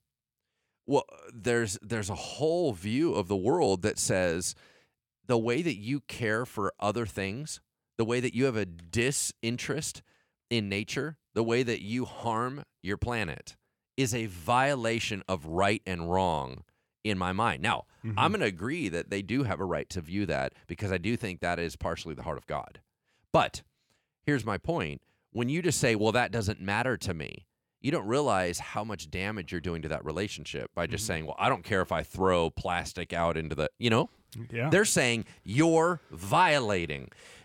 Well, there's there's a whole view of the world that says the way that you care for other things, the way that you have a disinterest in nature, the way that you harm your planet. Is a violation of right and wrong in my mind. Now, mm-hmm. I'm gonna agree that they do have a right to view that because I do think that is partially the heart of God. But here's my point when you just say, well, that doesn't matter to me, you don't realize how much damage you're doing to that relationship by mm-hmm. just saying, well, I don't care if I throw plastic out into the, you know? Yeah. They're saying, you're violating.